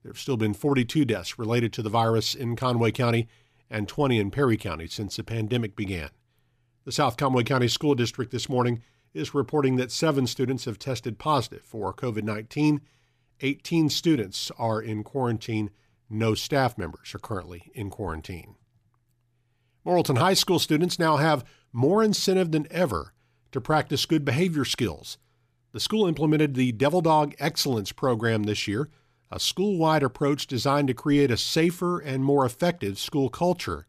There have still been 42 deaths related to the virus in Conway County and 20 in Perry County since the pandemic began. The South Conway County School District this morning is reporting that seven students have tested positive for COVID 19 eighteen students are in quarantine. No staff members are currently in quarantine. Morrilton High School students now have more incentive than ever to practice good behavior skills. The school implemented the Devil Dog Excellence Program this year, a school wide approach designed to create a safer and more effective school culture